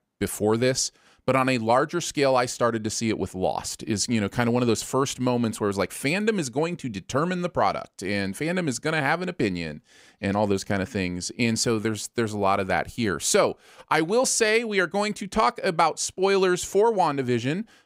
before this but on a larger scale, I started to see it with Lost. Is you know, kind of one of those first moments where it's like fandom is going to determine the product, and fandom is going to have an opinion, and all those kind of things. And so there's there's a lot of that here. So I will say we are going to talk about spoilers for WandaVision.